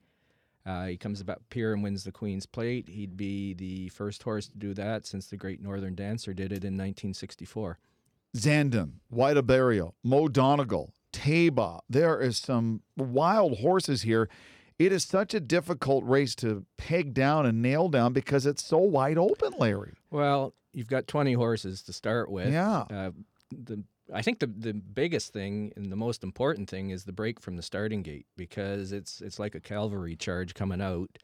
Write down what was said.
Uh, he comes about here and wins the Queen's Plate. He'd be the first horse to do that since the Great Northern Dancer did it in 1964. Zandon, White Aberration, Mo Donegal, Taba. There is some wild horses here. It is such a difficult race to peg down and nail down because it's so wide open, Larry. Well, you've got 20 horses to start with. Yeah. Uh, the I think the, the biggest thing and the most important thing is the break from the starting gate because it's, it's like a cavalry charge coming out.